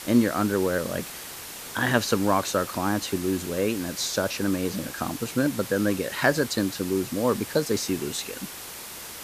in your underwear, like, i have some rockstar clients who lose weight and that's such an amazing accomplishment but then they get hesitant to lose more because they see loose skin